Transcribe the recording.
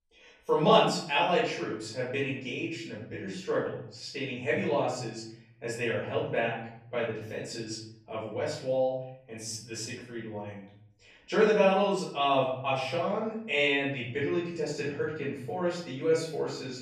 For months, Allied troops have been engaged in a bitter struggle, sustaining heavy losses as they are held back by the defenses of Westwall and the Siegfried Line. During the battles of Ashan and the bitterly contested Hurtgen Forest, the U.S. forces